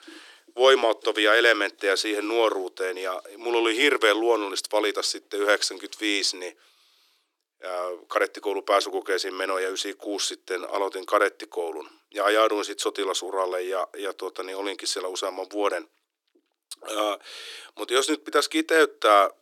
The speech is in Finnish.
voimauttavia elementtejä siihen nuoruuteen. Ja mulla oli hirveän luonnollista valita sitten 95, niin karettikoulun kadettikoulun pääsykokeisiin menoin ja 96 sitten aloitin kadettikoulun. Ja ajauduin sitten sotilasuralle ja, ja tuota, niin olinkin siellä useamman vuoden. Ja, mutta jos nyt pitäisi kiteyttää,